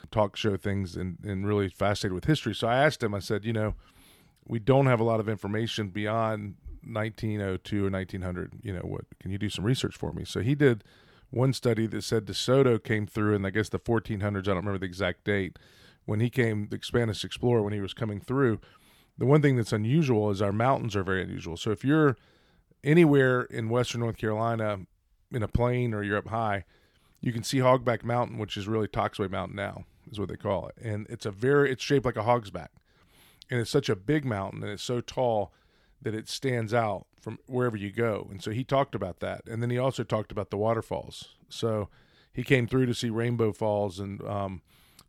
talk show things and, and really fascinated with history so i asked him i said you know we don't have a lot of information beyond 1902 or 1900 you know what can you do some research for me so he did one study that said de came through and i guess the 1400s i don't remember the exact date when he came the spanish explorer when he was coming through the one thing that's unusual is our mountains are very unusual. So if you're anywhere in western North Carolina in a plain or you're up high, you can see Hogback Mountain, which is really Toxaway Mountain now, is what they call it. And it's a very it's shaped like a hog's back. And it's such a big mountain and it's so tall that it stands out from wherever you go. And so he talked about that. And then he also talked about the waterfalls. So he came through to see Rainbow Falls and um,